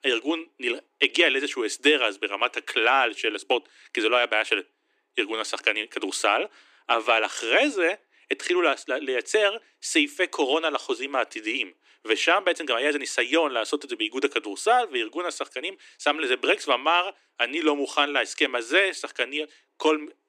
הארגון הגיע לאיזשהו הסדר אז ברמת הכלל של הספורט, כי זה לא היה בעיה של ארגון השחקנים כדורסל, אבל אחרי זה, התחילו לייצר סעיפי קורונה לחוזים העתידיים ושם בעצם גם היה איזה ניסיון לעשות את זה באיגוד הכדורסל וארגון השחקנים שם לזה ברקס ואמר אני לא מוכן להסכם הזה, שחקני... כל